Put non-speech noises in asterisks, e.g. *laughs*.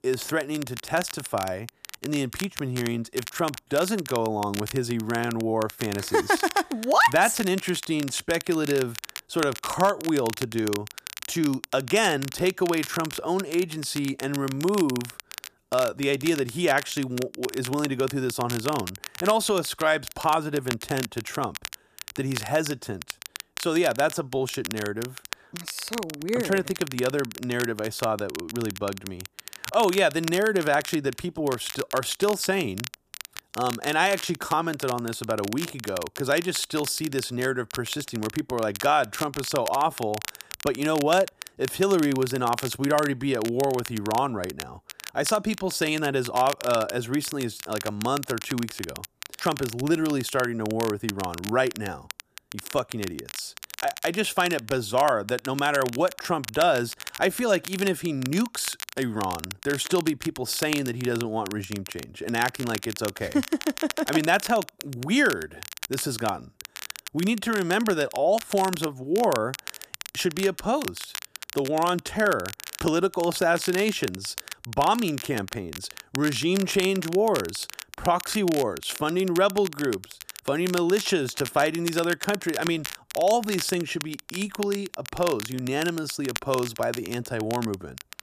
is threatening to testify in the impeachment hearings if Trump doesn't go along with his Iran war fantasies. *laughs* what? That's an interesting speculative sort of cartwheel to do to again take away Trump's own agency and remove uh, the idea that he actually w- w- is willing to go through this on his own and also ascribes positive intent to Trump, that he's hesitant. So, yeah, that's a bullshit narrative. That's so weird. I'm trying to think of the other narrative I saw that really bugged me. Oh, yeah, the narrative actually that people are, st- are still saying. Um, and I actually commented on this about a week ago because I just still see this narrative persisting where people are like, God, Trump is so awful. But you know what? If Hillary was in office, we'd already be at war with Iran right now. I saw people saying that as uh, as recently as like a month or two weeks ago, Trump is literally starting a war with Iran right now. You fucking idiots! I, I just find it bizarre that no matter what Trump does, I feel like even if he nukes Iran, there still be people saying that he doesn't want regime change and acting like it's okay. *laughs* I mean, that's how weird this has gotten. We need to remember that all forms of war should be opposed. The war on terror political assassinations, bombing campaigns, regime change wars, proxy wars, funding rebel groups, funding militias to fight in these other countries. I mean, all of these things should be equally opposed, unanimously opposed by the anti-war movement.